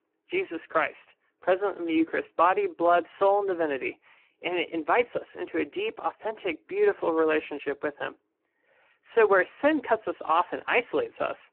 Jesus Christ, present in the Eucharist, body, blood, soul, and divinity. And it invites us into a deep, authentic, beautiful relationship with him. So where sin cuts us off and isolates us,